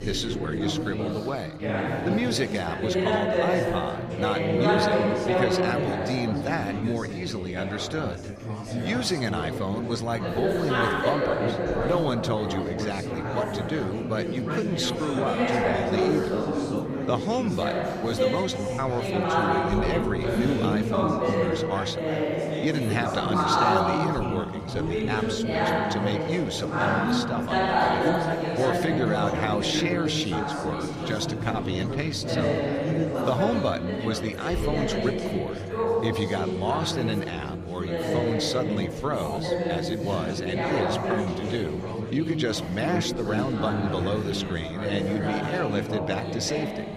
this is where you scribbled away. The music app was called iPod, not Music, because Apple deemed that more easily understood. Using an iPhone was like bowling with bumpers. No one told you exactly what to do, but you couldn't screw up too badly either. The home button was the most powerful tool in every new iPhone owner's arsenal. You didn't have to understand the inner workings of the app switcher to make use of all the stuff on your iPhone, or figure out how share sheets worked just to copy and paste something. The home button was the iPhone's ripcord. If you got lost in an app or your phone suddenly froze, as it was and is prone to do, you could just mash the round button below the screen and you'd be airlifted back to safety.